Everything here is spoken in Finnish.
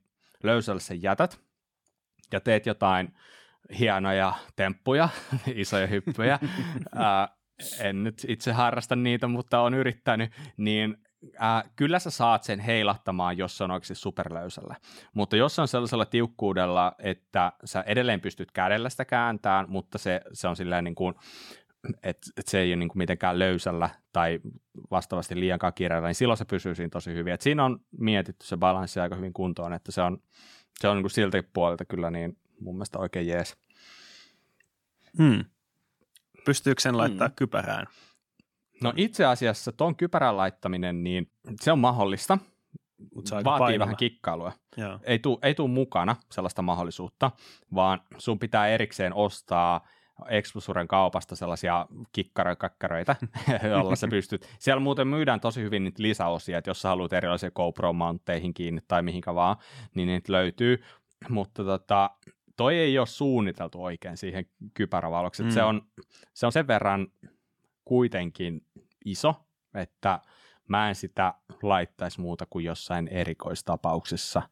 löysällä sen jätät, ja teet jotain hienoja temppuja, isoja hyppyjä. Ää, en nyt itse harrasta niitä, mutta on yrittänyt. Niin, ää, kyllä sä saat sen heilahtamaan, jos se on oikeasti superlöysällä. Mutta jos se on sellaisella tiukkuudella, että sä edelleen pystyt kädellä sitä kääntämään, mutta se, se on niin että et se ei ole niin mitenkään löysällä tai vastaavasti liian kiireellä, niin silloin se pysyy siinä tosi hyvin. Et siinä on mietitty se balanssi aika hyvin kuntoon, että se on, se on niin kuin siltä puolelta kyllä niin mun mielestä oikein jees. Hmm. Pystyykö sen laittaa hmm. kypärään? No itse asiassa tuon kypärän laittaminen, niin se on mahdollista. Se Vaatii vähän kikkailua. Ei tuu, ei tuu, mukana sellaista mahdollisuutta, vaan sun pitää erikseen ostaa Explosuren kaupasta sellaisia kikkaroja, joilla sä pystyt. Siellä muuten myydään tosi hyvin niitä lisäosia, että jos sä haluat erilaisia GoPro-mountteihin kiinni tai mihinkä vaan, niin niitä löytyy. Mutta tota, toi ei ole suunniteltu oikein siihen kypärävalokset. Se, on, se on sen verran kuitenkin iso, että mä en sitä laittaisi muuta kuin jossain erikoistapauksessa.